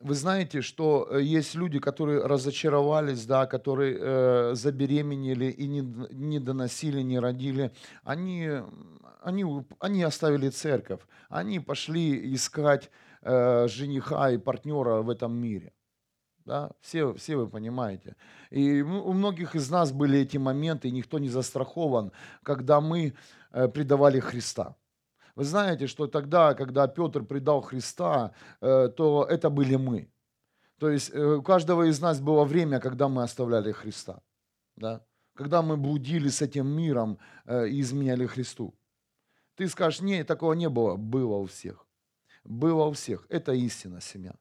вы знаете, что есть люди, которые разочаровались, да, которые забеременели и не доносили, не родили. Они, они, они оставили церковь, они пошли искать жениха и партнера в этом мире. Да? Все, все вы понимаете. И у многих из нас были эти моменты, и никто не застрахован, когда мы предавали Христа. Вы знаете, что тогда, когда Петр предал Христа, то это были мы. То есть у каждого из нас было время, когда мы оставляли Христа, да? когда мы блудили с этим миром и изменяли Христу. Ты скажешь, нет, такого не было. Было у всех. Было у всех. Это истина семья.